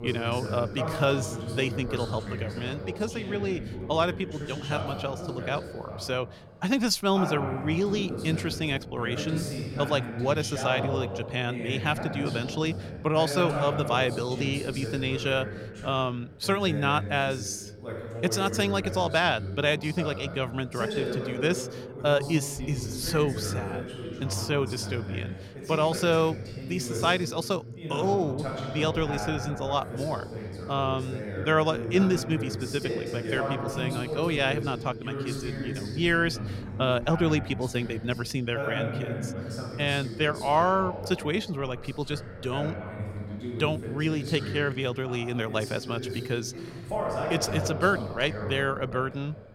you know, uh, because they think it'll help the government. Because they really, a lot of people don't have much else to look out for. So, I think this film is a really interesting exploration of like what a society like Japan may have to do eventually, but also of the viability of euthanasia. Um, certainly not as it's not saying like it's all bad, but I do think like a government directive to do this uh, is is so sad and so dystopian. But also, these societies also owe. The elderly citizens a lot more. Um, there are a lot in this movie specifically, like there are people saying, like, "Oh yeah, I have not talked to my kids in you know years." Uh, elderly people saying they've never seen their grandkids, and there are situations where like people just don't don't really take care of the elderly in their life as much because it's it's a burden, right? They're a burden,